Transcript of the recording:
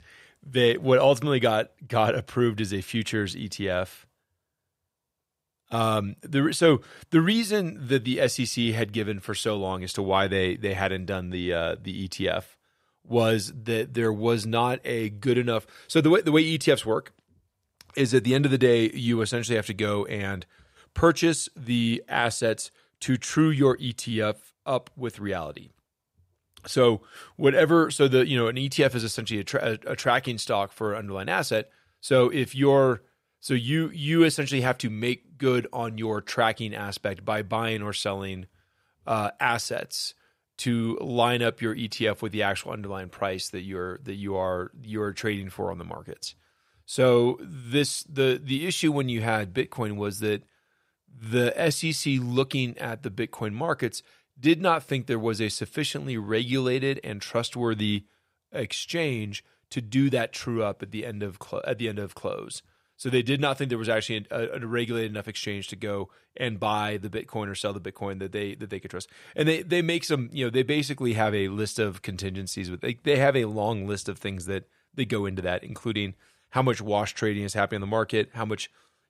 that what ultimately got got approved is a futures ETF. Um, the re- so the reason that the SEC had given for so long as to why they they hadn't done the uh, the ETF was that there was not a good enough. So the way the way ETFs work is at the end of the day, you essentially have to go and purchase the assets to true your ETF up with reality. So, whatever, so the, you know, an ETF is essentially a, tra- a tracking stock for an underlying asset. So, if you're, so you, you essentially have to make good on your tracking aspect by buying or selling uh, assets to line up your ETF with the actual underlying price that you're, that you are, you're trading for on the markets. So, this, the, the issue when you had Bitcoin was that the SEC looking at the Bitcoin markets, did not think there was a sufficiently regulated and trustworthy exchange to do that true up at the end of clo- at the end of close so they did not think there was actually a, a regulated enough exchange to go and buy the Bitcoin or sell the Bitcoin that they that they could trust and they they make some you know they basically have a list of contingencies with they, they have a long list of things that they go into that including how much wash trading is happening in the market how much